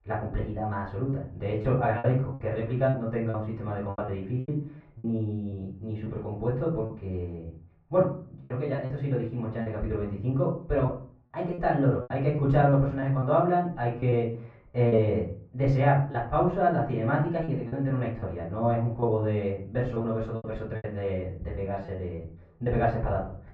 la complejidad más absoluta. De hecho, agradezco que Replica no tenga un sistema de combate difícil ni, ni supercompuesto. Porque, bueno, creo que ya esto sí lo dijimos ya en el capítulo 25, pero. Hay que estar loro, hay que escuchar a los personajes cuando hablan, hay que eh, desear las pausas, las cinemáticas y que te queden en una historia. No es un juego de verso 1, verso 2, verso 3 de, de pegarse, de, de pegarse espadazos.